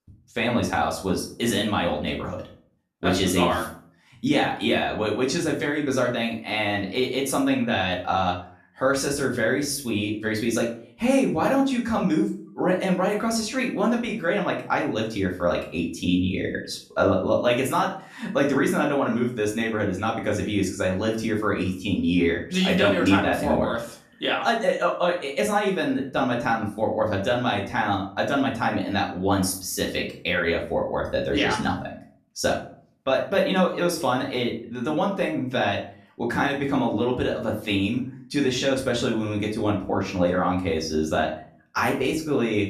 family's house was is in my old neighborhood that's which is bizarre. a, yeah, yeah. Which is a very bizarre thing, and it, it's something that uh her sister, very sweet, very sweet, is like, "Hey, why don't you come move right, and right across the street? Wouldn't that be great?" I'm like, "I lived here for like 18 years. Like, it's not like the reason I don't want to move this neighborhood is not because of you. It's because I lived here for 18 years. You've I don't done your time in Fort anymore. Worth. Yeah, I, I, I, it's not even done my Town in Fort Worth. I've done my town. I've done my time in that one specific area, of Fort Worth. That there's yeah. just nothing. So." but but you know it was fun It the one thing that will kind of become a little bit of a theme to the show especially when we get to one portion later on case is that i basically